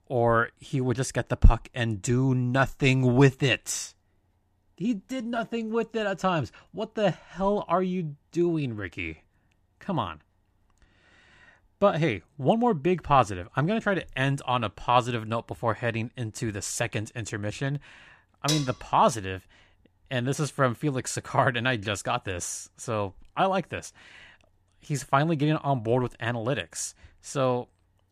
or he would just get the puck and do nothing with it. He did nothing with it at times. What the hell are you doing, Ricky? Come on. But hey, one more big positive. I'm going to try to end on a positive note before heading into the second intermission. I mean, the positive and this is from Felix Sicard, and I just got this. So I like this. He's finally getting on board with analytics. So